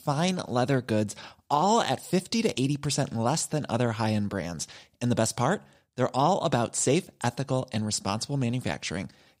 fine leather goods, all at 50 to 80% less than other high-end brands. And the best part? They're all about safe, ethical, and responsible manufacturing.